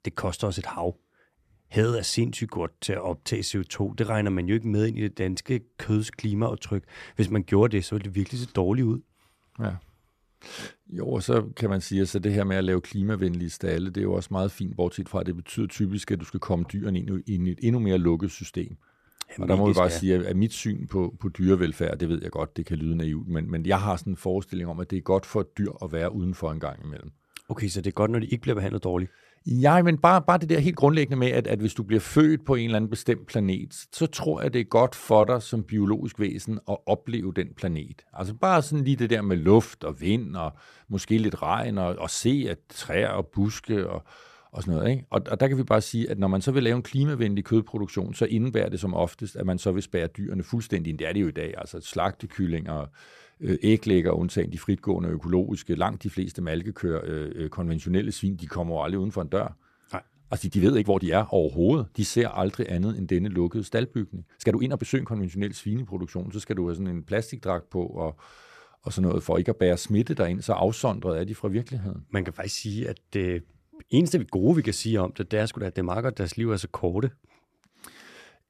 det koster os et hav. Hævet er sindssygt godt til at optage CO2. Det regner man jo ikke med ind i det danske kødsklima tryk. Hvis man gjorde det, så ville det virkelig se dårligt ud. Ja. Jo, og så kan man sige, at det her med at lave klimavenlige stalle, det er jo også meget fint, bortset fra, at det betyder typisk, at du skal komme dyrene ind i et endnu mere lukket system. Og der må vi ja, bare er. sige, at mit syn på, på dyrevelfærd, det ved jeg godt, det kan lyde naivt, men, men jeg har sådan en forestilling om, at det er godt for et dyr at være udenfor en gang imellem. Okay, så det er godt, når de ikke bliver behandlet dårligt? Ja, men bare, bare det der helt grundlæggende med, at, at, hvis du bliver født på en eller anden bestemt planet, så tror jeg, at det er godt for dig som biologisk væsen at opleve den planet. Altså bare sådan lige det der med luft og vind og måske lidt regn og, og se at træer og buske og, og sådan noget. Ikke? Og, og, der kan vi bare sige, at når man så vil lave en klimavenlig kødproduktion, så indebærer det som oftest, at man så vil spære dyrene fuldstændig. Det er det jo i dag, altså slagtekyllinger og æglægger, undtagen de fritgående økologiske, langt de fleste malkekøer øh, konventionelle svin, de kommer jo aldrig uden for en dør. Altså, de, de ved ikke, hvor de er overhovedet. De ser aldrig andet end denne lukkede staldbygning. Skal du ind og besøge en konventionel svineproduktion, så skal du have sådan en plastikdrag på og, og sådan noget for ikke at bære smitte derind, så afsondret er de fra virkeligheden. Man kan faktisk sige, at det eneste gode, vi kan sige om det, det er sgu da, at det er godt, at deres liv er så korte.